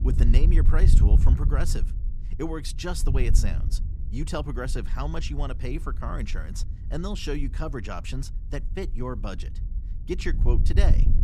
with the Name Your Price tool from Progressive. It works just the way it sounds. You tell Progressive how much you want to pay for car insurance, and they'll show you coverage options that fit your budget. Get your quote today